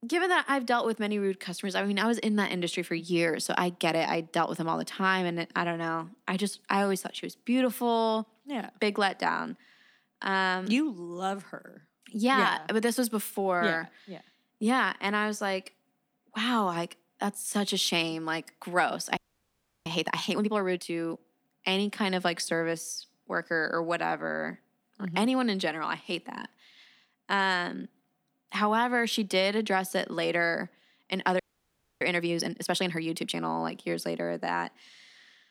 given that i've dealt with many rude customers i mean i was in that industry for years so i get it i dealt with them all the time and it, i don't know i just i always thought she was beautiful yeah big letdown um you love her yeah, yeah. but this was before yeah. yeah yeah and i was like wow like that's such a shame. Like, gross. I hate that. I hate when people are rude to any kind of, like, service worker or whatever. Mm-hmm. Anyone in general. I hate that. Um, however, she did address it later in other interviews, and especially in her YouTube channel, like, years later, that